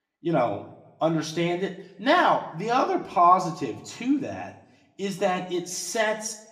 you know understand it now the other positive to that is that it sets